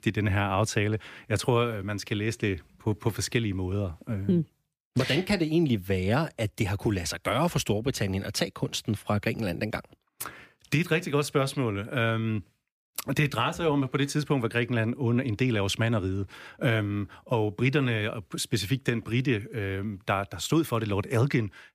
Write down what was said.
i den her aftale. Jeg tror, man skal læse det. På, på forskellige måder. Mm. Hvordan kan det egentlig være, at det har kunne lade sig gøre for Storbritannien at tage kunsten fra Grækenland dengang? Det er et rigtig godt spørgsmål. Um det drejer sig jo om, at på det tidspunkt var Grækenland under en del af os og britterne, og specifikt den britte, der stod for det, Lord Elgin,